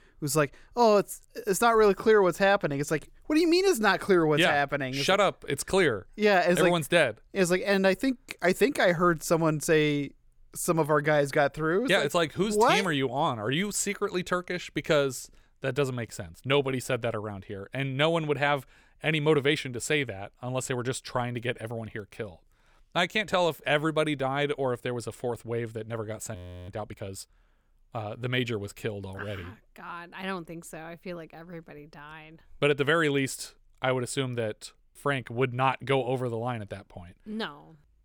who's like, "Oh, it's it's not really clear what's happening." It's like, "What do you mean it's not clear what's happening?" Shut up! It's clear. Yeah, everyone's dead. It's like, and I think I think I heard someone say some of our guys got through. Yeah, it's like, whose team are you on? Are you secretly Turkish? Because. That doesn't make sense. Nobody said that around here. And no one would have any motivation to say that unless they were just trying to get everyone here killed. I can't tell if everybody died or if there was a fourth wave that never got sent out because uh, the major was killed already. God, I don't think so. I feel like everybody died. But at the very least, I would assume that Frank would not go over the line at that point. No.